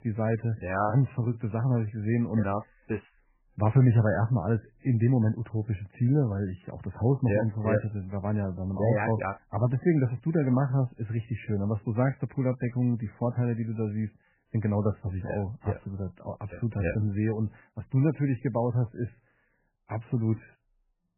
die Seite. Ja. Ganz verrückte Sachen habe ich gesehen. Und genau, das. War für mich aber erstmal alles in dem Moment utopische Ziele, weil ich auch das Haus noch yep, und so weiter yep. hatte. Wir waren ja dann im Ausbau. Ja, ja, ja. Aber deswegen, dass du da gemacht hast, ist richtig schön. Und was du sagst, der Poolabdeckung, die Vorteile, die du da siehst, sind genau das, was ich ja, auch, ja. Absolut da, auch absolut ja, da drin ja. sehe. Und was du natürlich gebaut hast, ist absolut